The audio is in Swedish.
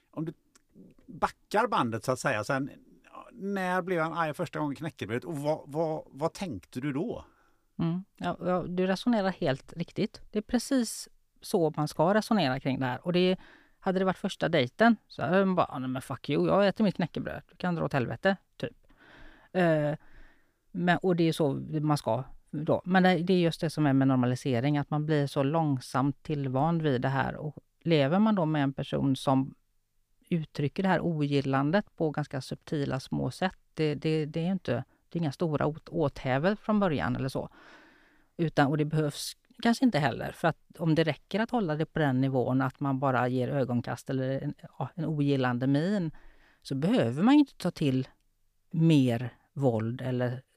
om du backar bandet så att säga. Så här, när blev han arg ah, första gången knäckebröd? och vad, vad, vad tänkte du då? Mm. Ja, du resonerar helt riktigt. Det är precis så man ska resonera kring det här. Och det, hade det varit första dejten så hade man bara, men fuck you, jag äter mitt knäckebröd, du kan dra åt helvete. Typ. Uh, men, och det är så man ska. Men det är just det som är med normalisering, att man blir så långsamt tillvand vid det här. och Lever man då med en person som uttrycker det här ogillandet på ganska subtila små sätt, det, det, det, är, inte, det är inga stora åthävel från början eller så. Utan, och det behövs kanske inte heller, för att om det räcker att hålla det på den nivån att man bara ger ögonkast eller en, en ogillande min, så behöver man ju inte ta till mer våld eller